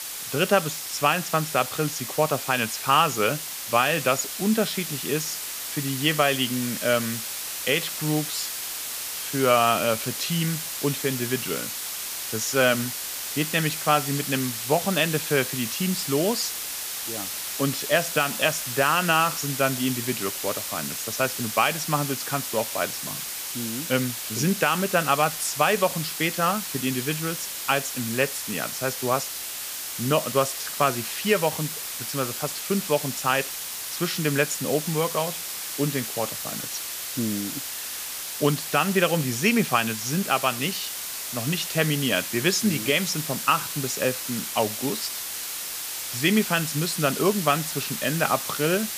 3. bis 22. April ist die Quarterfinals Phase, weil das unterschiedlich ist für die jeweiligen ähm, Age Groups. Für, äh, für Team und für Individual. Das ähm, geht nämlich quasi mit einem Wochenende für, für die Teams los. Ja. Und erst, dann, erst danach sind dann die Individual Quarterfinals. Das heißt, wenn du beides machen willst, kannst du auch beides machen. Mhm. Ähm, sind damit dann aber zwei Wochen später für die Individuals als im letzten Jahr. Das heißt, du hast no, du hast quasi vier Wochen, beziehungsweise fast fünf Wochen Zeit zwischen dem letzten Open Workout und den Quarterfinals. Mhm. Und dann wiederum, die Semifinals sind aber nicht noch nicht terminiert. Wir wissen, mhm. die Games sind vom 8. bis 11. August. Die Semifinals müssen dann irgendwann zwischen Ende April